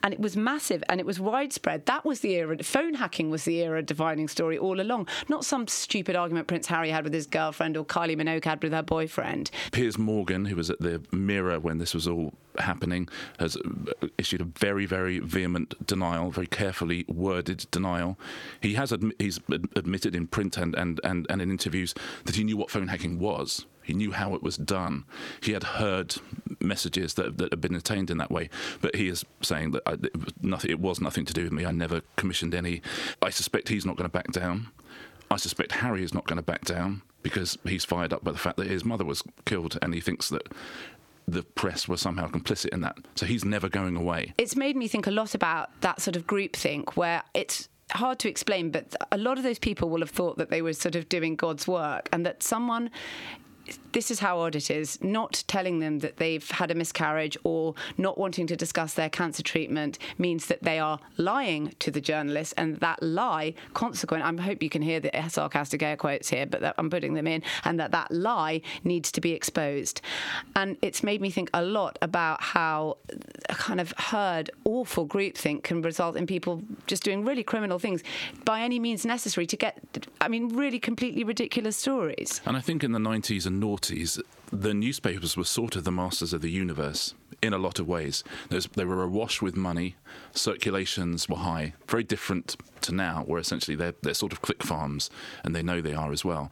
And it was massive and it was widespread. That was the era. Phone hacking was the era defining story all along, not some stupid argument Prince Harry had with his girlfriend or Kylie Minogue had with her boyfriend. Piers Morgan, who was at the Mirror when this was all happening, has issued a very, very vehement denial, very carefully worded denial. He has admi- He's ad- admitted in print and, and, and, and in interviews that he knew what phone hacking was. He knew how it was done. He had heard messages that that had been attained in that way. But he is saying that I, it was nothing to do with me. I never commissioned any. I suspect he's not going to back down. I suspect Harry is not going to back down because he's fired up by the fact that his mother was killed and he thinks that the press were somehow complicit in that. So he's never going away. It's made me think a lot about that sort of groupthink where it's. Hard to explain, but a lot of those people will have thought that they were sort of doing God's work and that someone, this is how odd it is, not telling them that they've had a miscarriage or not wanting to discuss their cancer treatment means that they are lying to the journalist and that lie consequent. I hope you can hear the sarcastic air quotes here, but that I'm putting them in and that that lie needs to be exposed. And it's made me think a lot about how a kind of herd, awful groupthink can result in people just doing really criminal things by any means necessary to get, i mean, really completely ridiculous stories. and i think in the 90s and 90s, the newspapers were sort of the masters of the universe in a lot of ways. There's, they were awash with money. circulations were high. very different to now, where essentially they're, they're sort of click farms and they know they are as well.